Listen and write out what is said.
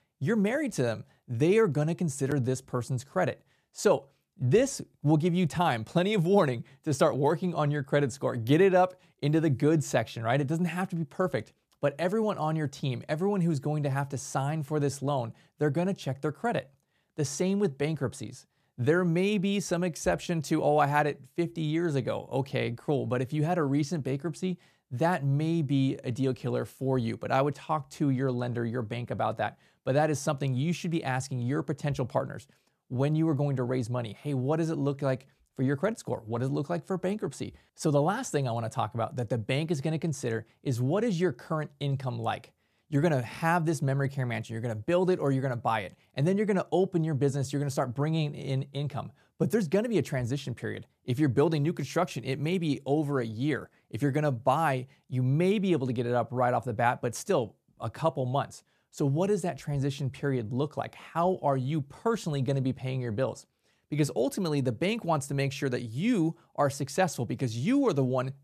you're married to them, they are gonna consider this person's credit. So, this will give you time, plenty of warning to start working on your credit score. Get it up into the good section, right? It doesn't have to be perfect, but everyone on your team, everyone who's going to have to sign for this loan, they're gonna check their credit. The same with bankruptcies. There may be some exception to, oh, I had it 50 years ago. Okay, cool. But if you had a recent bankruptcy, that may be a deal killer for you, but I would talk to your lender, your bank about that. But that is something you should be asking your potential partners when you are going to raise money. Hey, what does it look like for your credit score? What does it look like for bankruptcy? So, the last thing I wanna talk about that the bank is gonna consider is what is your current income like? You're gonna have this memory care mansion, you're gonna build it, or you're gonna buy it, and then you're gonna open your business, you're gonna start bringing in income. But there's gonna be a transition period. If you're building new construction, it may be over a year. If you're gonna buy, you may be able to get it up right off the bat, but still a couple months. So, what does that transition period look like? How are you personally gonna be paying your bills? Because ultimately, the bank wants to make sure that you are successful because you are the one